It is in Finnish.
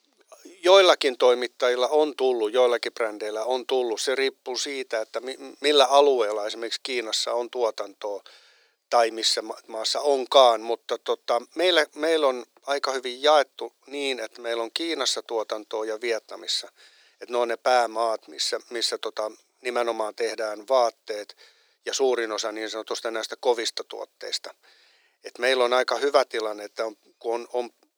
Joillakin toimittajilla on tullut, joillakin brändeillä on tullut, se riippuu siitä, että millä alueella esimerkiksi Kiinassa on tuotantoa tai missä maassa onkaan, mutta tota, meillä, meillä on aika hyvin jaettu niin, että meillä on Kiinassa tuotantoa ja Vietnamissa, että ne on ne päämaat, missä, missä tota, nimenomaan tehdään vaatteet ja suurin osa niin sanotusta näistä kovista tuotteista, että meillä on aika hyvä tilanne, että on, kun on, on